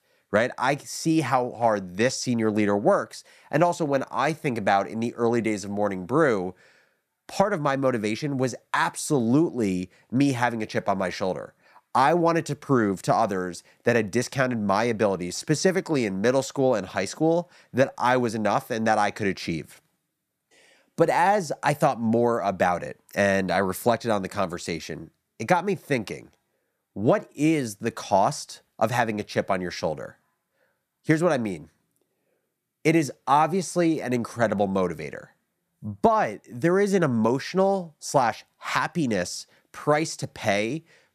right? I see how hard this senior leader works. And also, when I think about in the early days of Morning Brew, part of my motivation was absolutely me having a chip on my shoulder. I wanted to prove to others that had discounted my abilities, specifically in middle school and high school, that I was enough and that I could achieve. But as I thought more about it and I reflected on the conversation, it got me thinking: what is the cost of having a chip on your shoulder? Here's what I mean. It is obviously an incredible motivator, but there is an emotional/slash happiness price to pay